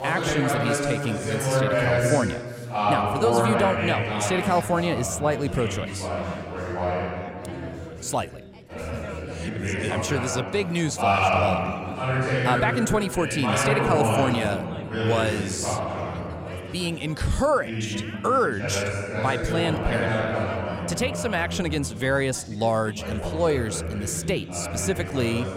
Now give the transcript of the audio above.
actions that he is taking against the state of California. Now, for those of you who don't know, the state of California is slightly pro choice. Slightly. I'm sure this is a big news flash to all of you. Uh, back in 2014, the state of California was being encouraged, urged by Planned Parenthood to take some action against various large employers in the state, specifically